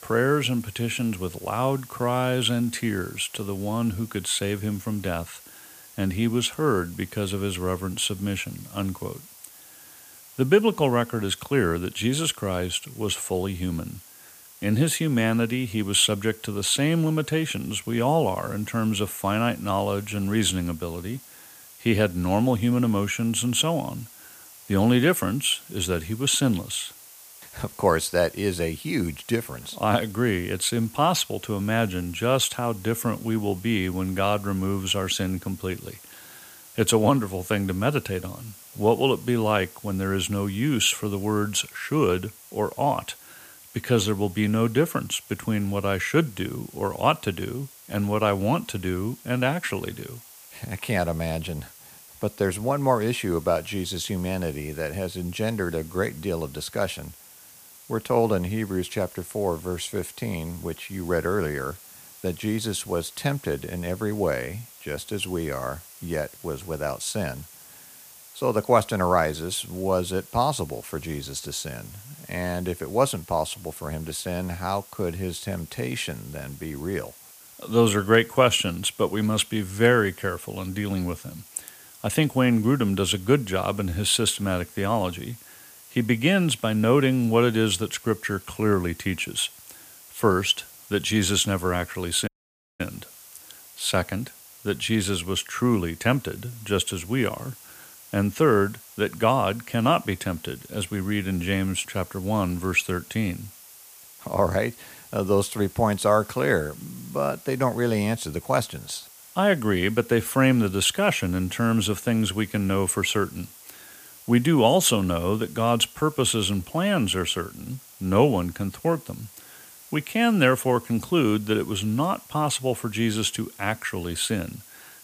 prayers and petitions with loud cries and tears to the one who could save him from death and he was heard because of his reverent submission unquote. The biblical record is clear that Jesus Christ was fully human. In his humanity, he was subject to the same limitations we all are in terms of finite knowledge and reasoning ability. He had normal human emotions and so on. The only difference is that he was sinless. Of course, that is a huge difference. I agree. It's impossible to imagine just how different we will be when God removes our sin completely. It's a wonderful thing to meditate on. What will it be like when there is no use for the words should or ought because there will be no difference between what I should do or ought to do and what I want to do and actually do I can't imagine but there's one more issue about Jesus humanity that has engendered a great deal of discussion we're told in Hebrews chapter 4 verse 15 which you read earlier that Jesus was tempted in every way just as we are yet was without sin so the question arises was it possible for Jesus to sin? And if it wasn't possible for him to sin, how could his temptation then be real? Those are great questions, but we must be very careful in dealing with them. I think Wayne Grudem does a good job in his systematic theology. He begins by noting what it is that Scripture clearly teaches first, that Jesus never actually sinned, second, that Jesus was truly tempted, just as we are and third that god cannot be tempted as we read in james chapter 1 verse 13 all right uh, those three points are clear but they don't really answer the questions i agree but they frame the discussion in terms of things we can know for certain we do also know that god's purposes and plans are certain no one can thwart them we can therefore conclude that it was not possible for jesus to actually sin